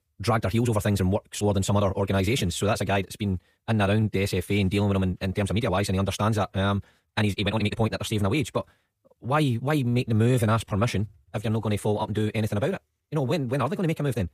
Dragged their heels over things and work slower than some other organisations. So that's a guy that's been in and around the SFA and dealing with them in, in terms of media wise, and he understands that. Um, and he's, he went on to make the point that they're saving a wage. But why why make the move and ask permission if you're not going to follow up and do anything about it? You know, when, when are they going to make a move then?